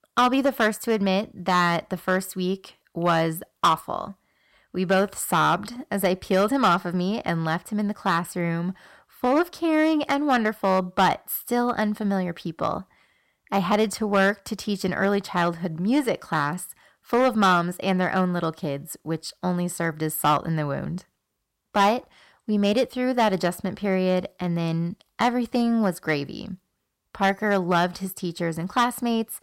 I'll be the first to admit that the first week was awful. We both sobbed as I peeled him off of me and left him in the classroom, full of caring and wonderful, but still unfamiliar people. I headed to work to teach an early childhood music class full of moms and their own little kids, which only served as salt in the wound. But we made it through that adjustment period, and then everything was gravy. Parker loved his teachers and classmates.